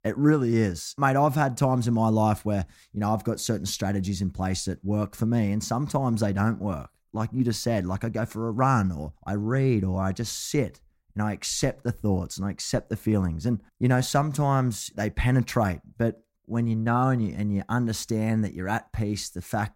It really is. Mate, I've had times in my life where, you know, I've got certain strategies in place that work for me and sometimes they don't work. Like you just said, like I go for a run or I read or I just sit and I accept the thoughts and I accept the feelings. And, you know, sometimes they penetrate. But when you know and you, and you understand that you're at peace, the